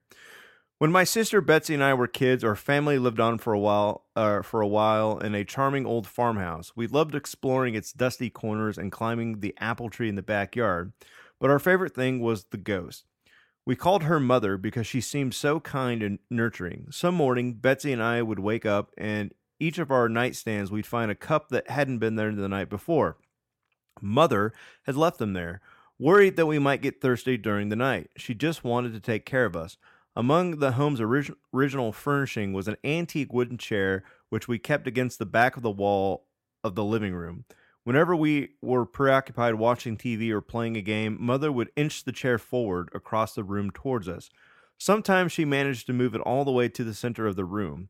When my sister Betsy and I were kids, our family lived on for a while, uh, for a while in a charming old farmhouse. We loved exploring its dusty corners and climbing the apple tree in the backyard, but our favorite thing was the ghost. We called her Mother because she seemed so kind and nurturing. Some morning, Betsy and I would wake up, and each of our nightstands, we'd find a cup that hadn't been there the night before. Mother had left them there, worried that we might get thirsty during the night. She just wanted to take care of us. Among the home's orig- original furnishing was an antique wooden chair, which we kept against the back of the wall of the living room. Whenever we were preoccupied watching TV or playing a game, mother would inch the chair forward across the room towards us. Sometimes she managed to move it all the way to the center of the room.